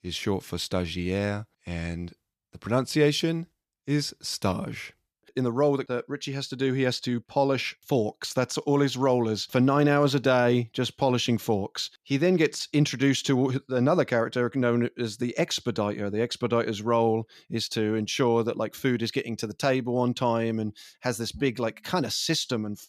is short for stagiaire and the pronunciation is stage. In the role that, that Richie has to do, he has to polish forks. That's all his role is, for nine hours a day just polishing forks. He then gets introduced to another character known as the expediter. The expediter's role is to ensure that like food is getting to the table on time and has this big like kind of system and